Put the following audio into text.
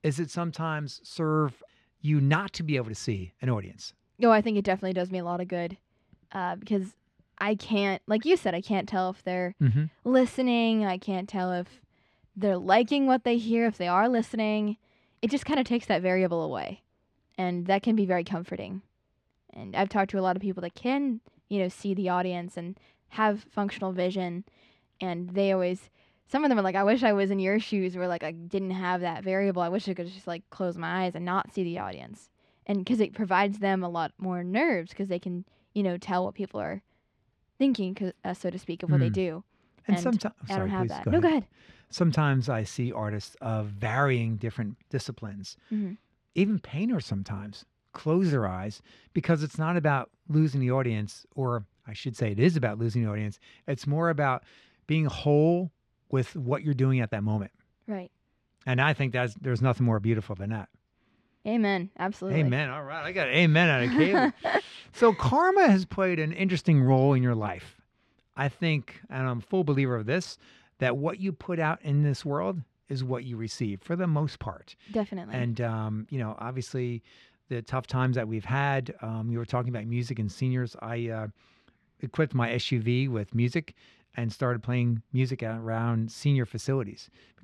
is it sometimes serve? you not to be able to see an audience no oh, i think it definitely does me a lot of good uh, because i can't like you said i can't tell if they're mm-hmm. listening i can't tell if they're liking what they hear if they are listening it just kind of takes that variable away and that can be very comforting and i've talked to a lot of people that can you know see the audience and have functional vision and they always Some of them are like, I wish I was in your shoes, where like I didn't have that variable. I wish I could just like close my eyes and not see the audience, and because it provides them a lot more nerves, because they can you know tell what people are thinking, uh, so to speak, of what Mm. they do. And and sometimes, no, go ahead. Sometimes I see artists of varying different disciplines, Mm -hmm. even painters, sometimes close their eyes because it's not about losing the audience, or I should say, it is about losing the audience. It's more about being whole. With what you're doing at that moment. Right. And I think that's, there's nothing more beautiful than that. Amen. Absolutely. Amen. All right. I got an amen out of here. so, karma has played an interesting role in your life. I think, and I'm a full believer of this, that what you put out in this world is what you receive for the most part. Definitely. And, um, you know, obviously the tough times that we've had, um, you were talking about music and seniors. I uh, equipped my SUV with music. And started playing music around senior facilities